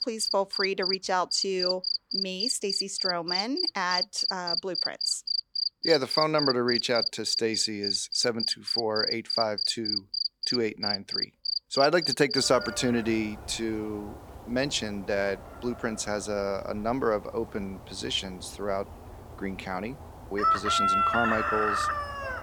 please feel free to reach out to me stacy Stroman, at uh, blueprints yeah the phone number to reach out to stacy is 724-852-2893 so i'd like to take this opportunity to mention that blueprints has a, a number of open positions throughout greene county we have positions in carmichael's